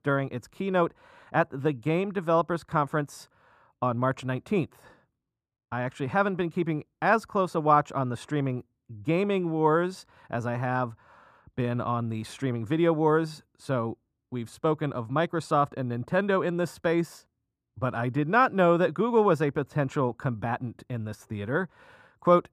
during its keynote at the Game Developers Conference on March 19th. I actually haven't been keeping as close a watch on the streaming gaming wars as I have been on the streaming video wars, so. We've spoken of Microsoft and Nintendo in this space, but I did not know that Google was a potential combatant in this theater. Quote